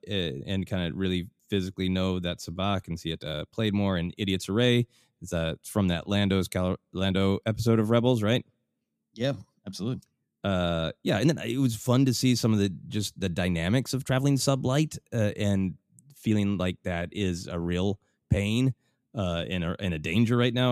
uh and kind of really physically know that Sabak and see it uh, played more in idiots array is uh, from that Lando's Cal- Lando episode of Rebels right Yep absolutely uh yeah and then it was fun to see some of the just the dynamics of traveling sublight uh, and feeling like that is a real pain uh in in a, a danger right now